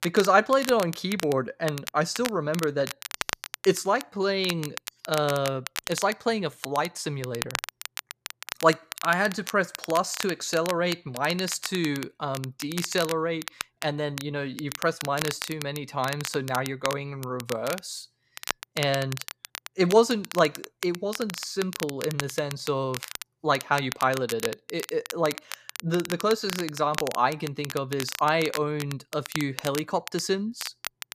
because I played it on keyboard and I still remember that it's like playing uh, it's like playing a flight simulator. Like, I had to press plus to accelerate, minus to um, decelerate, and then, you know, you press minus too many times, so now you're going in reverse. And it wasn't, like, it wasn't simple in the sense of, like, how you piloted it. it, it like, the the closest example I can think of is I owned a few helicopter sims